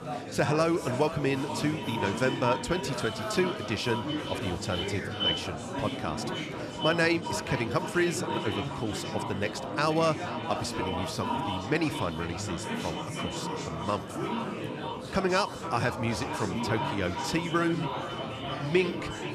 So hello and welcome in to the November 2022 edition of the Alternative Nation podcast. My name is Kevin Humphreys and over the course of the next hour I'll be spinning you some of the many fine releases from across the month. Coming up, I have music from Tokyo Tea Room, Mink,